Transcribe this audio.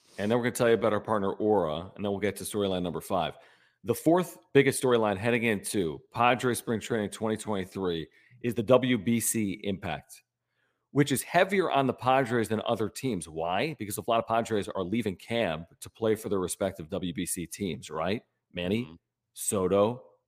And then we're gonna tell you about our partner Aura, and then we'll get to storyline number five. The fourth biggest storyline heading into Padres Spring Training 2023 is the WBC impact, which is heavier on the Padres than other teams. Why? Because a lot of Padres are leaving camp to play for their respective WBC teams, right? Manny, mm-hmm. Soto,